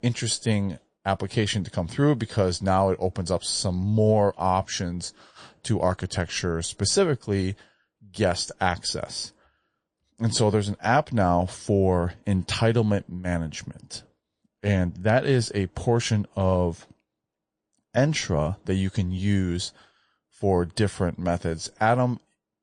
interesting. Application to come through because now it opens up some more options to architecture, specifically guest access. And so there's an app now for entitlement management. And that is a portion of Entra that you can use for different methods. Adam,